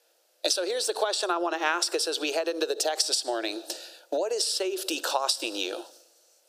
And so here's the question I want to ask us as we head into the text this morning What is safety costing you?